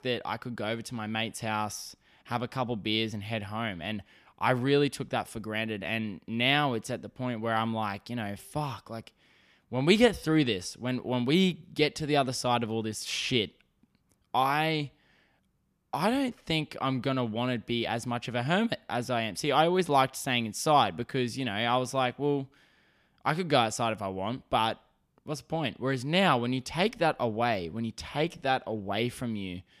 that i could go over to my mate's house have a couple beers and head home and i really took that for granted and now it's at the point where i'm like you know fuck like when we get through this when when we get to the other side of all this shit i i don't think i'm going to want to be as much of a hermit as i am see i always liked staying inside because you know i was like well i could go outside if i want but What's the point? Whereas now, when you take that away, when you take that away from you,